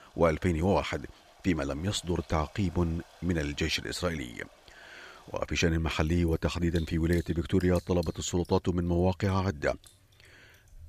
و2001 فيما لم يصدر تعقيب من الجيش الاسرائيلي وفي شان محلي وتحديدا في ولايه فيكتوريا طلبت السلطات من مواقع عده